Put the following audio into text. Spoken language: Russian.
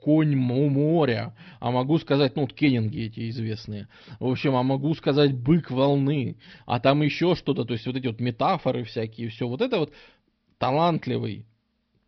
конь моря, а могу сказать, ну вот Кеннинги эти известные, в общем, а могу сказать бык волны, а там еще что-то, то есть вот эти вот метафоры всякие, все, вот это вот талантливый,